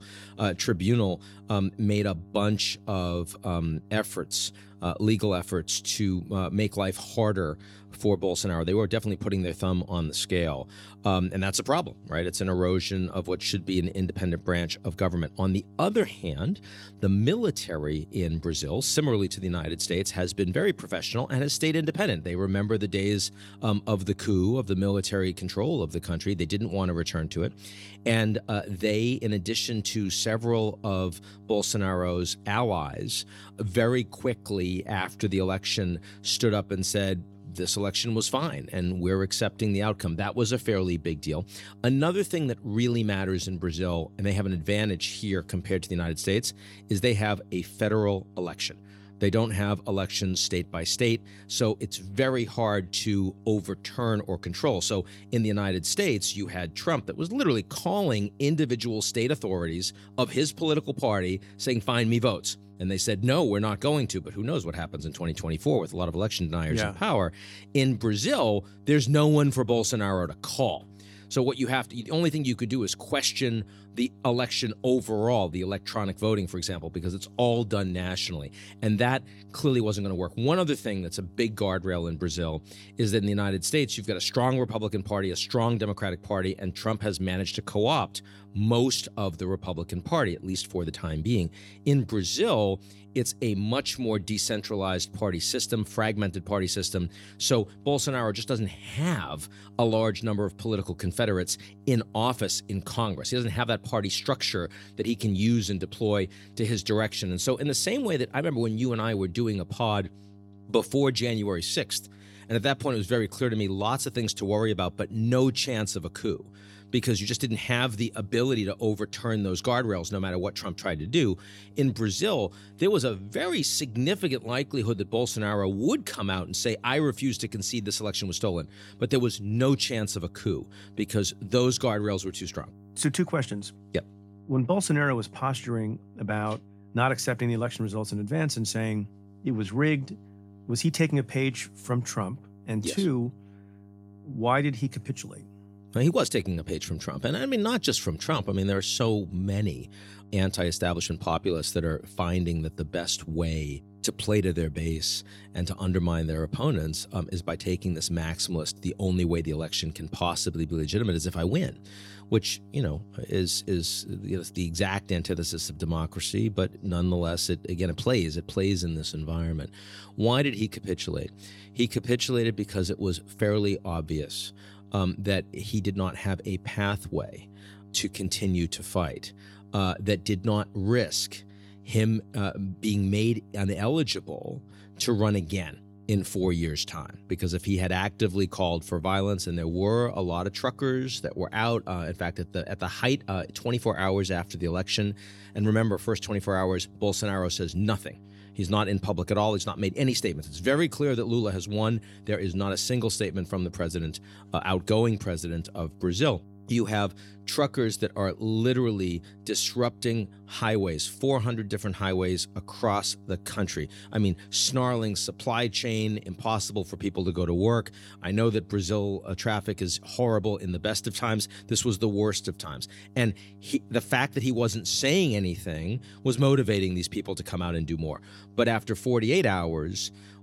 uh, Tribunal um, made a bunch of um, efforts, uh, legal efforts, to uh, make life harder for Bolsonaro. They were definitely putting their thumb on the scale. Um, and that's a problem, right? It's an erosion of what should be an independent branch of government. On the other hand, the military in Brazil, similarly to the United States, has been been very professional and has stayed independent. They remember the days um, of the coup, of the military control of the country. They didn't want to return to it. And uh, they, in addition to several of Bolsonaro's allies, very quickly after the election stood up and said, This election was fine and we're accepting the outcome. That was a fairly big deal. Another thing that really matters in Brazil, and they have an advantage here compared to the United States, is they have a federal election. They don't have elections state by state. So it's very hard to overturn or control. So in the United States, you had Trump that was literally calling individual state authorities of his political party, saying, Find me votes. And they said, No, we're not going to. But who knows what happens in 2024 with a lot of election deniers yeah. in power. In Brazil, there's no one for Bolsonaro to call so what you have to the only thing you could do is question the election overall the electronic voting for example because it's all done nationally and that clearly wasn't going to work one other thing that's a big guardrail in brazil is that in the united states you've got a strong republican party a strong democratic party and trump has managed to co-opt most of the republican party at least for the time being in brazil it's a much more decentralized party system, fragmented party system. So Bolsonaro just doesn't have a large number of political Confederates in office in Congress. He doesn't have that party structure that he can use and deploy to his direction. And so, in the same way that I remember when you and I were doing a pod before january 6th and at that point it was very clear to me lots of things to worry about but no chance of a coup because you just didn't have the ability to overturn those guardrails no matter what trump tried to do in brazil there was a very significant likelihood that bolsonaro would come out and say i refuse to concede this election was stolen but there was no chance of a coup because those guardrails were too strong so two questions yep when bolsonaro was posturing about not accepting the election results in advance and saying it was rigged was he taking a page from Trump? And yes. two, why did he capitulate? He was taking a page from Trump. And I mean, not just from Trump. I mean, there are so many anti establishment populists that are finding that the best way. To play to their base and to undermine their opponents um, is by taking this maximalist. The only way the election can possibly be legitimate is if I win, which you know is is you know, the exact antithesis of democracy. But nonetheless, it again it plays it plays in this environment. Why did he capitulate? He capitulated because it was fairly obvious um, that he did not have a pathway to continue to fight uh, that did not risk. Him uh, being made ineligible to run again in four years' time, because if he had actively called for violence, and there were a lot of truckers that were out. Uh, in fact, at the at the height, uh, twenty four hours after the election, and remember, first twenty four hours, Bolsonaro says nothing. He's not in public at all. He's not made any statements. It's very clear that Lula has won. There is not a single statement from the president, uh, outgoing president of Brazil. You have truckers that are literally disrupting highways, 400 different highways across the country. I mean, snarling supply chain, impossible for people to go to work. I know that Brazil uh, traffic is horrible in the best of times. This was the worst of times. And he, the fact that he wasn't saying anything was motivating these people to come out and do more. But after 48 hours,